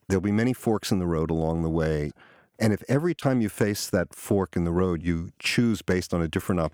There'll be many forks in the road along the way. And if every time you face that fork in the road, you choose based on a different